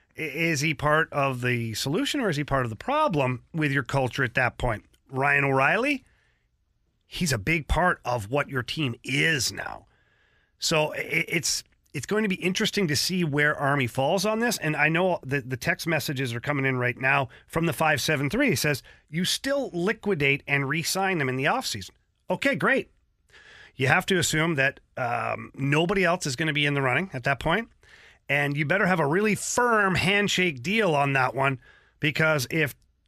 is he part of the solution or is he part of the problem with your culture at that point ryan o'reilly he's a big part of what your team is now so it's it's going to be interesting to see where army falls on this and i know the, the text messages are coming in right now from the 573 it says you still liquidate and resign them in the offseason okay great you have to assume that um, nobody else is going to be in the running at that point and you better have a really firm handshake deal on that one because if